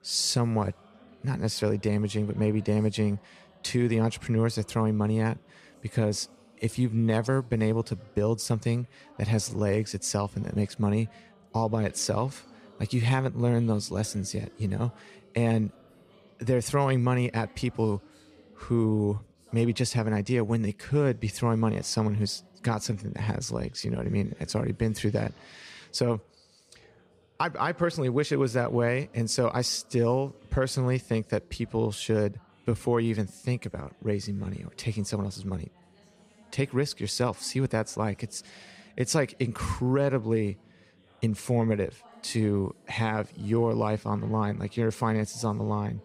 somewhat not necessarily damaging, but maybe damaging to the entrepreneurs they're throwing money at. Because if you've never been able to build something that has legs itself and that makes money all by itself like you haven't learned those lessons yet you know and they're throwing money at people who maybe just have an idea when they could be throwing money at someone who's got something that has legs you know what i mean it's already been through that so i, I personally wish it was that way and so i still personally think that people should before you even think about raising money or taking someone else's money take risk yourself see what that's like it's it's like incredibly informative to have your life on the line, like your finances on the line.